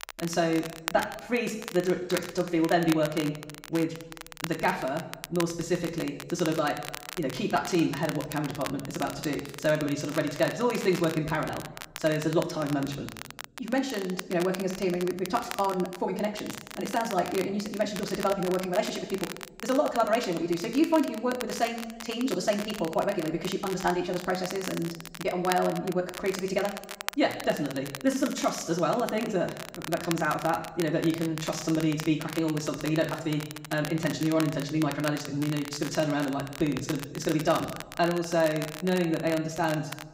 and so that frees the director direct of photography will then be working with the gaffer more specifically to sort of like. You know, keep that team ahead of what the camera department is about to do, so everybody's sort of ready to go. Because all these things work in parallel, so there's a lot of time management. You've mentioned, you know, working as a team, and we've, we've touched on forming connections. And it sounds like, you know, and you, you mentioned also developing a working relationship with people. There's a lot of collaboration in what you do. So, do you find that you work with the same teams or the same people quite regularly because you understand each other's processes and you get on well and you work creatively together? Yeah, definitely. There's a sort of trust as well. I think that that comes out of that. You know that you can trust somebody to be cracking on with something. You don't have to be um, intentionally or unintentionally micromanaging. You know, you're just going to turn around and like, boom, it's going to it's going to be done. And also knowing that they understand,